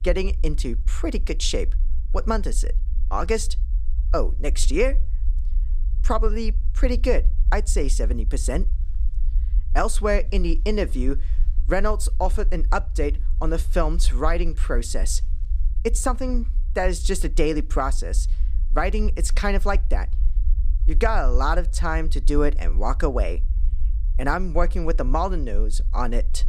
getting it into pretty good shape. What month is it? August? Oh, next year? Probably pretty good, I'd say 70 percent. Elsewhere in the interview, Reynolds offered an update on the film's writing process. It's something that is just a daily process. Writing it's kind of like that. You've got a lot of time to do it and walk away. And I'm working with the modern nose on it.